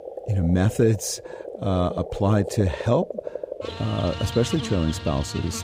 You know methods uh, applied to help, uh, especially trailing spouses,